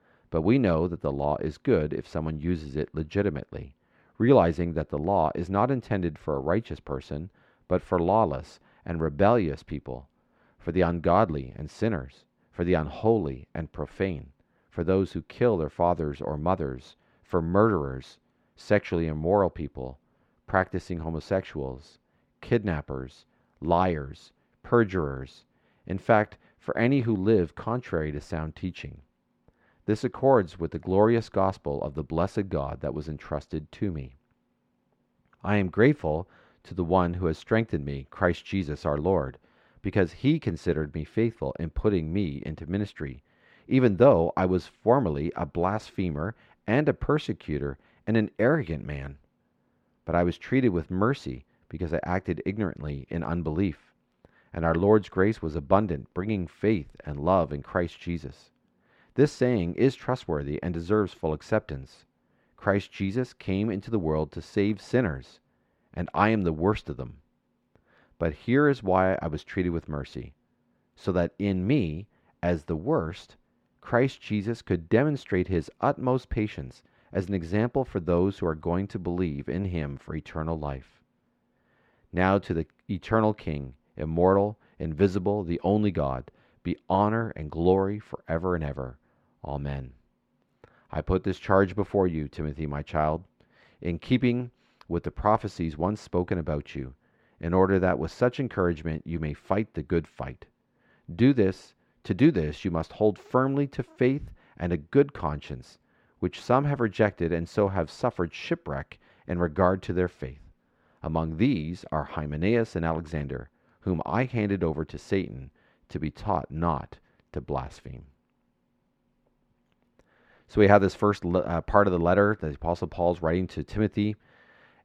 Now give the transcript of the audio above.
But we know that the law is good if someone uses it legitimately. Realizing that the law is not intended for a righteous person, but for lawless and rebellious people, for the ungodly and sinners, for the unholy and profane, for those who kill their fathers or mothers, for murderers, sexually immoral people, practicing homosexuals, kidnappers, liars, perjurers, in fact, for any who live contrary to sound teaching. This accords with the glorious gospel of the blessed God that was entrusted to me. I am grateful to the one who has strengthened me, Christ Jesus our Lord, because he considered me faithful in putting me into ministry, even though I was formerly a blasphemer and a persecutor and an arrogant man. But I was treated with mercy because I acted ignorantly in unbelief, and our Lord's grace was abundant, bringing faith and love in Christ Jesus this saying is trustworthy and deserves full acceptance christ jesus came into the world to save sinners and i am the worst of them but here is why i was treated with mercy so that in me as the worst christ jesus could demonstrate his utmost patience as an example for those who are going to believe in him for eternal life. now to the eternal king immortal invisible the only god be honor and glory for ever and ever. Amen. I put this charge before you Timothy my child in keeping with the prophecies once spoken about you in order that with such encouragement you may fight the good fight. Do this to do this you must hold firmly to faith and a good conscience which some have rejected and so have suffered shipwreck in regard to their faith. Among these are Hymenaeus and Alexander whom I handed over to Satan to be taught not to blaspheme so we have this first le- uh, part of the letter that the apostle paul's writing to timothy